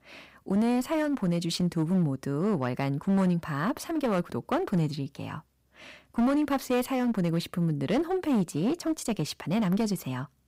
오늘 사연 보내주신 두분 모두 월간 굿모닝팝 3개월 구독권 보내드릴게요. 굿모닝팝스에 사연 보내고 싶은 분들은 홈페이지 청취자 게시판에 남겨주세요.